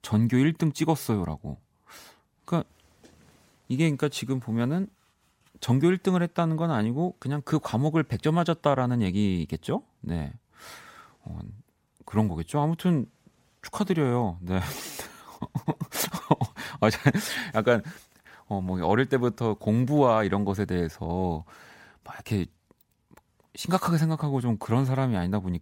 전교 1등 찍었어요라고. 그러니까 이게 그러니까 지금 보면은 전교 1등을 했다는 건 아니고 그냥 그 과목을 100점 맞았다라는 얘기겠죠? 네. 어, 그런 거겠죠. 아무튼 축하드려요. 네. 약간 어, 뭐 어릴 때부터 공부와 이런 것에 대해서 이렇게 심각하게 생각하고 좀 그런 사람이 아니다